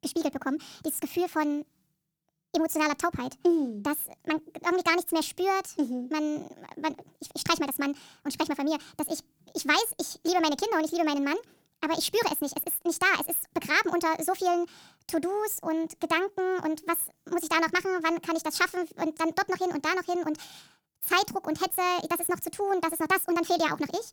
gespiegelt bekommen, dieses Gefühl von emotionaler Taubheit, mhm. dass man irgendwie gar nichts mehr spürt. Mhm. Man, man, ich ich streiche mal das Mann und spreche mal von mir, dass ich... Ich weiß, ich liebe meine Kinder und ich liebe meinen Mann, aber ich spüre es nicht. Es ist nicht da. Es ist begraben unter so vielen To-Dos und Gedanken und was muss ich da noch machen? Wann kann ich das schaffen? Und dann dort noch hin und da noch hin und Zeitdruck und Hetze. Das ist noch zu tun, das ist noch das und dann fehlt ja auch noch ich.